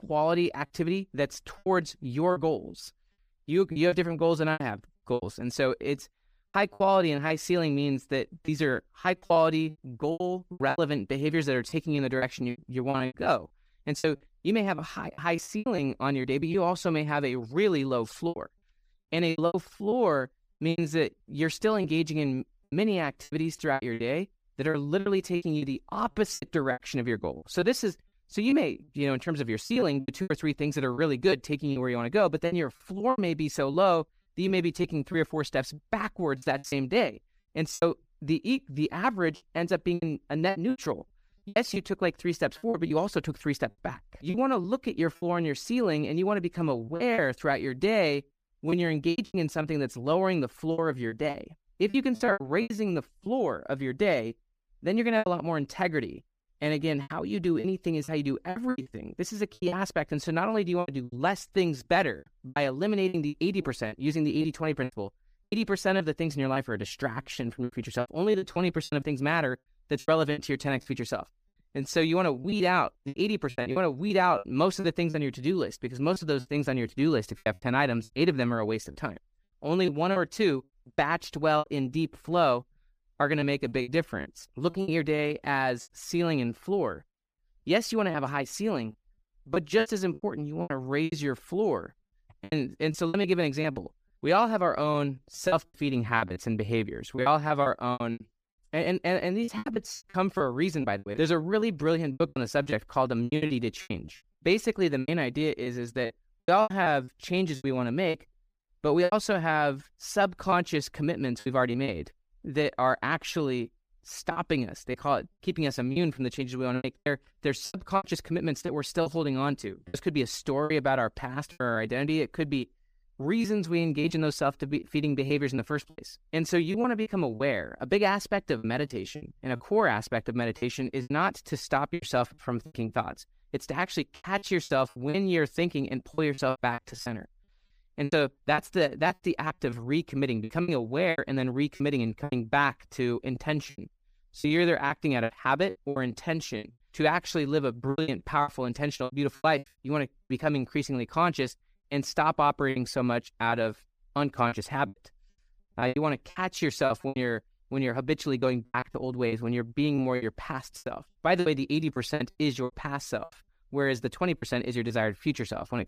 activity that's towards your goals. You, you have different goals than I have goals. And so it's high quality and high ceiling means that these are high quality, goal relevant behaviors that are taking you in the direction you, you want to go. And so you may have a high, high ceiling on your day, but you also may have a really low floor. And a low floor means that you're still engaging in many activities throughout your day. That are literally taking you the opposite direction of your goal. So this is so you may you know in terms of your ceiling, do two or three things that are really good, taking you where you want to go. But then your floor may be so low that you may be taking three or four steps backwards that same day. And so the the average ends up being in a net neutral. Yes, you took like three steps forward, but you also took three steps back. You want to look at your floor and your ceiling, and you want to become aware throughout your day when you're engaging in something that's lowering the floor of your day. If you can start raising the floor of your day. Then you're going to have a lot more integrity. And again, how you do anything is how you do everything. This is a key aspect. And so, not only do you want to do less things better by eliminating the 80% using the 80 20 principle, 80% of the things in your life are a distraction from your future self. Only the 20% of things matter that's relevant to your 10x future self. And so, you want to weed out the 80%. You want to weed out most of the things on your to do list because most of those things on your to do list, if you have 10 items, eight of them are a waste of time. Only one or two batched well in deep flow are gonna make a big difference. Looking at your day as ceiling and floor. Yes, you wanna have a high ceiling, but just as important, you wanna raise your floor. And, and so let me give an example. We all have our own self-defeating habits and behaviors. We all have our own, and, and, and these habits come for a reason, by the way. There's a really brilliant book on the subject called Immunity to Change. Basically, the main idea is is that we all have changes we wanna make, but we also have subconscious commitments we've already made. That are actually stopping us. They call it keeping us immune from the changes we want to make. They're, they're subconscious commitments that we're still holding on to. Those could be a story about our past or our identity. It could be reasons we engage in those self defeating be behaviors in the first place. And so you want to become aware. A big aspect of meditation and a core aspect of meditation is not to stop yourself from thinking thoughts, it's to actually catch yourself when you're thinking and pull yourself back to center. And so that's the that's the act of recommitting, becoming aware and then recommitting and coming back to intention. So you're either acting out of habit or intention to actually live a brilliant, powerful, intentional, beautiful life. You want to become increasingly conscious and stop operating so much out of unconscious habit. Uh, you want to catch yourself when you're when you're habitually going back to old ways, when you're being more your past self. By the way, the eighty percent is your past self, whereas the twenty percent is your desired future self when it